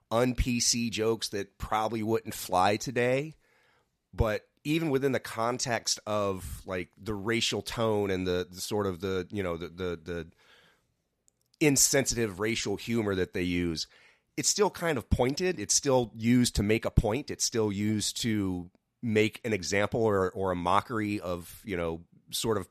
un-PC jokes that probably wouldn't fly today, but even within the context of like the racial tone and the, the sort of the you know the, the the insensitive racial humor that they use, it's still kind of pointed. It's still used to make a point. It's still used to make an example or or a mockery of you know sort of